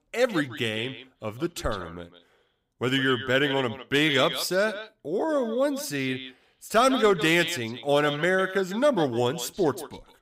every game of the tournament. Whether you're betting on a big upset or a one seed, it's time to go dancing on America's number one sports book.